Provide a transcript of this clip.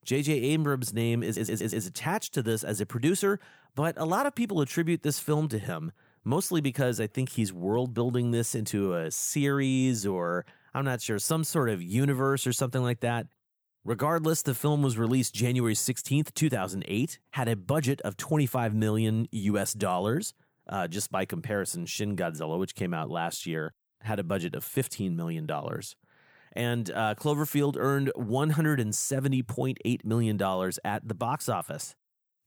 J.J. Abrams' name is attached to this as a producer, but a lot of people attribute this film to him, mostly because I think he's world building this into a series, or I'm not sure, some sort of universe or something like that. Regardless, the film was released January 16th, 2008, had a budget of 25 million U.S. dollars. Uh, just by comparison, Shin Godzilla, which came out last year, had a budget of 15 million dollars. And uh, Cloverfield earned $170.8 million at the box office.